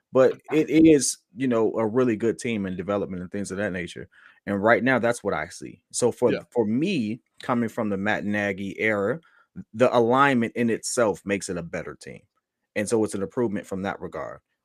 but it, it is, you know, a really good team in development and things of that nature. And right now, that's what I see. So, for, yeah. for me, coming from the Matt Nagy era, the alignment in itself makes it a better team. And so, it's an improvement from that regard.